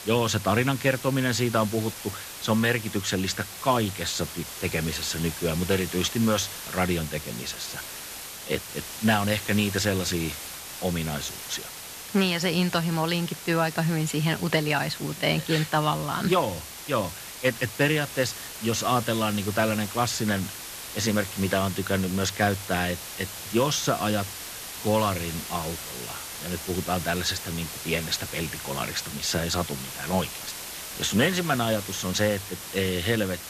joo, se tarinan kertominen, siitä on puhuttu, se on merkityksellistä kaikessa tekemisessä nykyään, mutta erityisesti myös radion tekemisessä. Et, et, nämä on ehkä niitä sellaisia, ominaisuuksia. Niin, ja se intohimo linkittyy aika hyvin siihen uteliaisuuteenkin tavallaan. Joo, joo. Et periaatteessa, jos ajatellaan tällainen klassinen esimerkki, mitä on tykännyt myös käyttää, että jos sä ajat kolarin autolla, ja nyt puhutaan tällaisesta pienestä peltikolarista, missä ei satu mitään oikeasti. Ja sun ensimmäinen ajatus on se, että ei